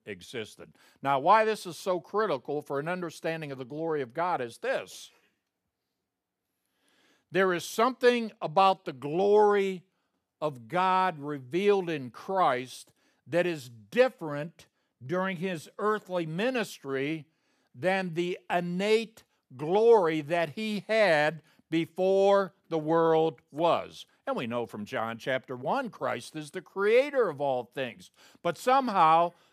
existed. Now, why this is so critical for an understanding of the glory of God is this there is something about the glory of God revealed in Christ that is different during his earthly ministry than the innate glory that he had before the world was. We know from John chapter 1, Christ is the creator of all things. But somehow,